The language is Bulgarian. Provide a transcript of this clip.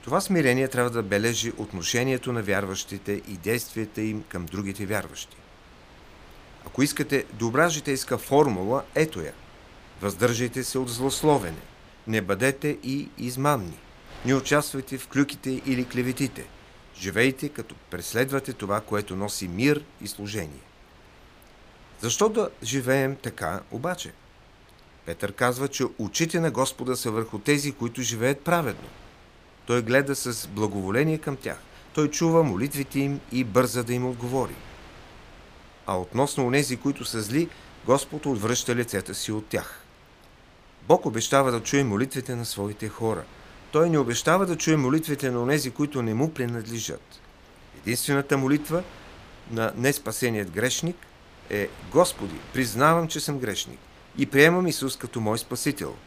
Това смирение трябва да бележи отношението на вярващите и действията им към другите вярващи. Ако искате добра житейска формула, ето я. Въздържайте се от злословене, не бъдете и измамни. Не участвайте в клюките или клеветите. Живейте, като преследвате това, което носи мир и служение. Защо да живеем така обаче? Петър казва, че очите на Господа са върху тези, които живеят праведно. Той гледа с благоволение към тях. Той чува молитвите им и бърза да им отговори. А относно у нези, които са зли, Господ отвръща лицета си от тях. Бог обещава да чуе молитвите на своите хора – той не обещава да чуе молитвите на онези, които не му принадлежат. Единствената молитва на неспасеният грешник е Господи, признавам, че съм грешник и приемам Исус като мой спасител